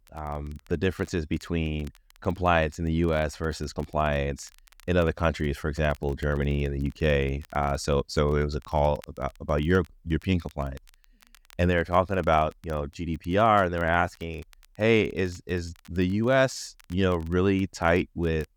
um the differences between compliance in the us versus compliance in other countries for example germany and the uk uh, so so it was a call about about Europe, european compliance mm-hmm. and they were talking about you know gdpr and they were asking Hey, is is the U.S. you know really tight with